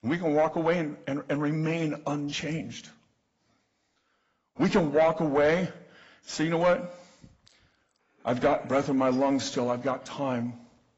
we can walk away and, and, and remain unchanged. we can walk away. see, you know what? i've got breath in my lungs still. i've got time.